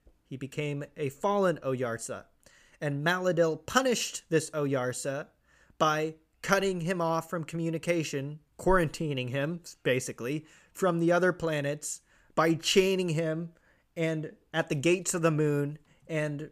He became a fallen oyarsa, and Maladil punished this oyarsa by cutting him off from communication, quarantining him basically from the other planets, by chaining him, and at the gates of the moon, and